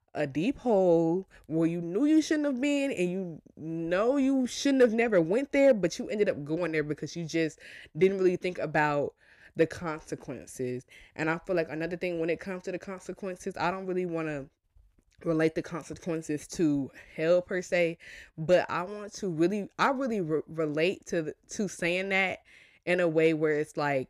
a deep hole where you knew you shouldn't have been, and you know you shouldn't have never went there, but you ended up going there because you just didn't really think about the consequences. And I feel like another thing when it comes to the consequences, I don't really want to relate the consequences to hell per se, but I want to really I really re- relate to to saying that in a way where it's